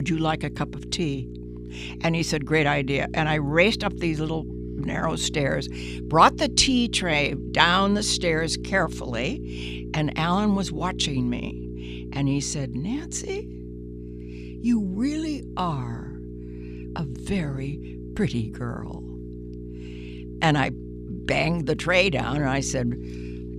you like a cup of tea and he said, Great idea. And I raced up these little narrow stairs, brought the tea tray down the stairs carefully. And Alan was watching me. And he said, Nancy, you really are a very pretty girl. And I banged the tray down and I said,